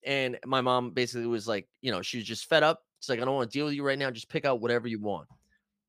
And my mom basically was like, you know, she was just fed up. It's like, I don't want to deal with you right now. Just pick out whatever you want.